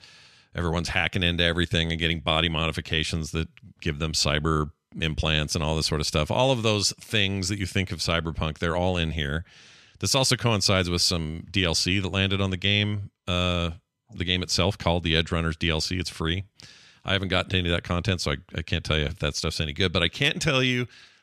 everyone's hacking into everything and getting body modifications that give them cyber implants and all this sort of stuff. All of those things that you think of cyberpunk, they're all in here. This also coincides with some DLC that landed on the game, uh, the game itself called the Edge Runners DLC. It's free i haven't gotten to any of that content so I, I can't tell you if that stuff's any good but i can not tell you